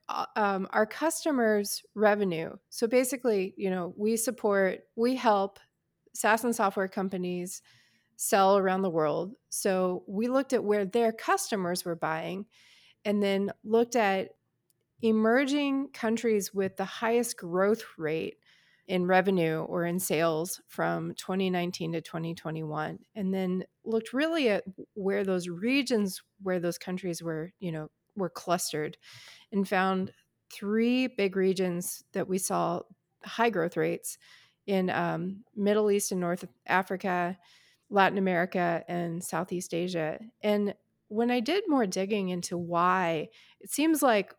um, our customers' revenue. So basically, you know, we support, we help SaaS and software companies sell around the world. So we looked at where their customers were buying, and then looked at. Emerging countries with the highest growth rate in revenue or in sales from 2019 to 2021, and then looked really at where those regions, where those countries were, you know, were clustered, and found three big regions that we saw high growth rates in um, Middle East and North Africa, Latin America, and Southeast Asia. And when I did more digging into why, it seems like